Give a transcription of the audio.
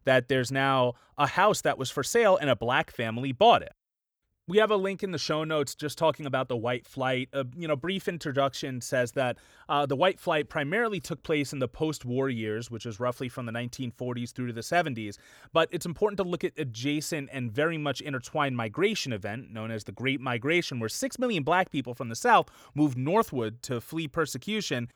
that there's now a house that was for sale and a black family bought it we have a link in the show notes, just talking about the white flight. A you know brief introduction says that uh, the white flight primarily took place in the post-war years, which is roughly from the 1940s through to the 70s. But it's important to look at adjacent and very much intertwined migration event known as the Great Migration, where six million black people from the South moved northward to flee persecution.